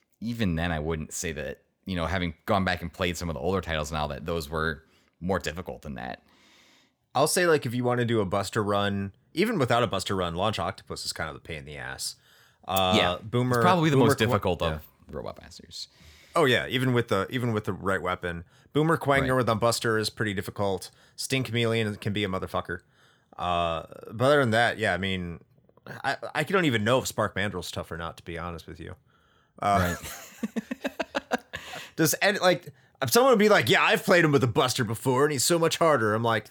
even then, I wouldn't say that, you know, having gone back and played some of the older titles now that those were more difficult than that. I'll say, like, if you want to do a Buster run, even without a Buster run, Launch Octopus is kind of a pain in the ass. Uh, yeah, Boomer, it's probably the Boomer most co- difficult of yeah. robot masters. Oh, yeah. Even with the even with the right weapon, Boomer Quanger right. with a Buster is pretty difficult. Sting Chameleon can be a motherfucker. Uh, but other than that, yeah, I mean. I, I don't even know if Spark Mandrel's tough or not to be honest with you uh, right does any like if someone would be like yeah I've played him with a buster before and he's so much harder I'm like